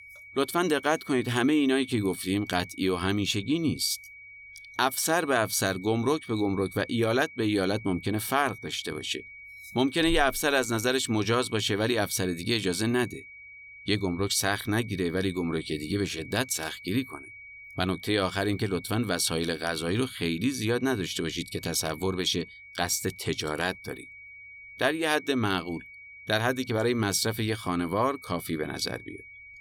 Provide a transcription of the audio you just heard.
لطفا دقت کنید همه اینایی که گفتیم قطعی و همیشگی نیست. افسر به افسر، گمرک به گمرک و ایالت به ایالت ممکنه فرق داشته باشه. ممکنه یه افسر از نظرش مجاز باشه ولی افسر دیگه اجازه نده. یه گمرک سخت نگیره ولی گمرک دیگه به شدت سختگیری کنه. و نکته آخر این که لطفاً وسایل غذایی رو خیلی زیاد نداشته باشید که تصور بشه قصد تجارت دارید. در یه حد معقول، در حدی که برای مصرف یه خانوار کافی به نظر بیاد.